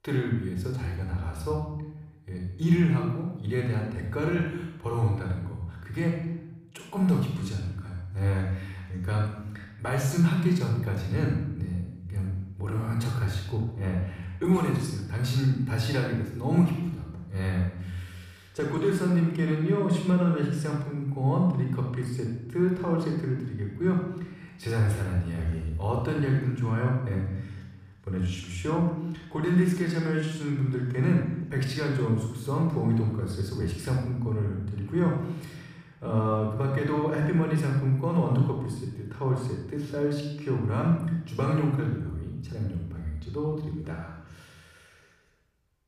위해서 자기가 나가서 일을 하고 일에 대한 대가를 벌어온다는 거. 그게 조금 더 기쁘지 않을까요? 예. 그니까, 말씀하기 전까지는, 예. 그냥, 모른척 하시고, 예. 응원해 주세요. 당신, 다시 하게 돼서 너무 기쁘다고, 예. 자, 고대선님께는요, 10만원 외식상품권, 드리커피 세트, 타월 세트를 드리겠고요. 세상사란 이야기, 어떤 이야기든 좋아요, 예. 보내주십시오. 골든디스크에 참여해 주시는 분들께는, 100시간 좋은 숙성, 부엉이동가스에서 외식상품권을 드리고요. 어, 그 밖에도 해피머니 상품권, 원두커피 세트, 타월 세트, 쌀 10kg, 주방용 칼 가위, 차량용 방향지도 드립니다.